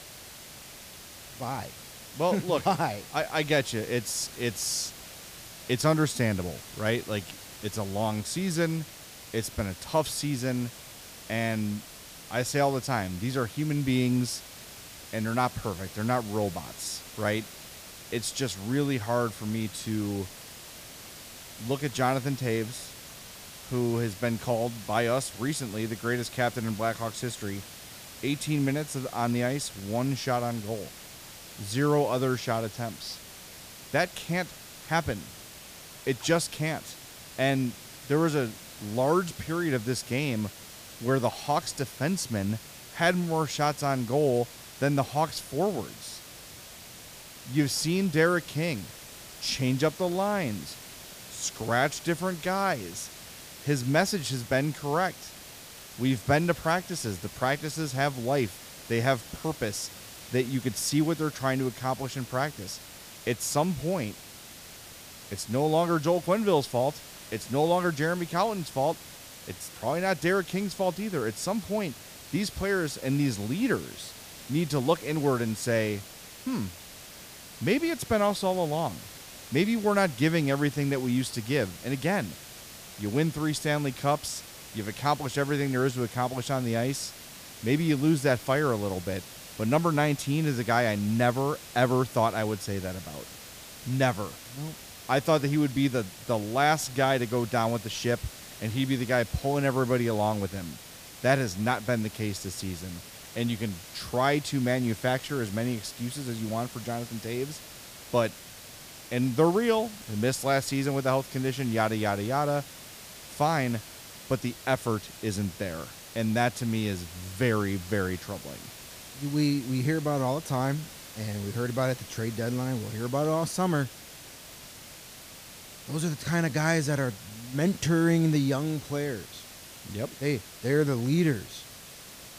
Bye. Well look, Bye. I, I get you. It's it's it's understandable, right? Like it's a long season, it's been a tough season, and I say all the time, these are human beings and they're not perfect. They're not robots, right? It's just really hard for me to Look at Jonathan Taves, who has been called by us recently the greatest captain in Blackhawks history. 18 minutes on the ice, one shot on goal, zero other shot attempts. That can't happen. It just can't. And there was a large period of this game where the Hawks defensemen had more shots on goal than the Hawks forwards. Yeah. You've seen Derek King change up the lines. Scratch different guys. His message has been correct. We've been to practices. The practices have life, they have purpose that you could see what they're trying to accomplish in practice. At some point, it's no longer Joel Quinville's fault. It's no longer Jeremy Cowan's fault. It's probably not Derek King's fault either. At some point, these players and these leaders need to look inward and say, hmm, maybe it's been us all along maybe we're not giving everything that we used to give. And again, you win 3 Stanley Cups, you've accomplished everything there is to accomplish on the ice. Maybe you lose that fire a little bit, but number 19 is a guy I never ever thought I would say that about. Never. No. Nope. I thought that he would be the the last guy to go down with the ship and he'd be the guy pulling everybody along with him. That has not been the case this season. And you can try to manufacture as many excuses as you want for Jonathan Taves, but and the real we missed last season with the health condition yada yada yada fine but the effort isn't there and that to me is very very troubling we, we hear about it all the time and we heard about it at the trade deadline we'll hear about it all summer those are the kind of guys that are mentoring the young players yep they they're the leaders